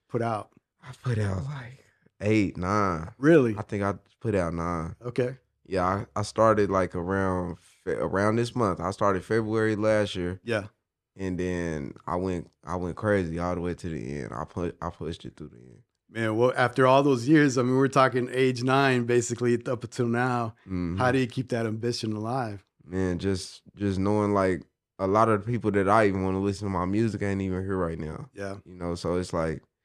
put out? I put out like eight, nine. Really? I think I put out nine. Okay. Yeah, I, I started like around around this month. I started February last year. Yeah. And then I went I went crazy all the way to the end. I put I pushed it through the end. Man, well, after all those years, I mean, we're talking age nine, basically, up until now. Mm-hmm. How do you keep that ambition alive? Man, just just knowing like. A lot of the people that I even want to listen to my music ain't even here right now. Yeah. You know, so it's like